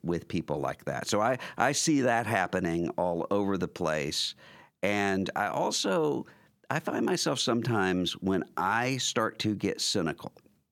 with people like that. So I, I see that happening all over the place. And I also, I find myself sometimes when I start to get cynical, uh,